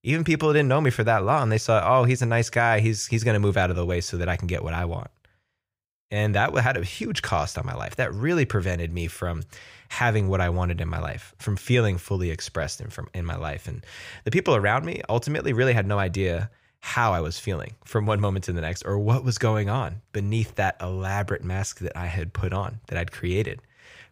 Even people who didn't know me for that long, they saw, oh, he's a nice guy. He's, he's going to move out of the way so that I can get what I want. And that had a huge cost on my life. That really prevented me from having what I wanted in my life, from feeling fully expressed in my life. And the people around me ultimately really had no idea how I was feeling from one moment to the next or what was going on beneath that elaborate mask that I had put on, that I'd created.